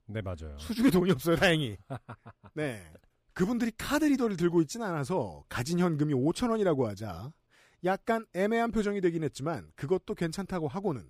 네, 맞아요. 수중에 돈이 없어요, 다행히. 네. 그분들이 카드리더를 들고 있진 않아서 가진 현금이 5,000원이라고 하자 약간 애매한 표정이 되긴 했지만 그것도 괜찮다고 하고는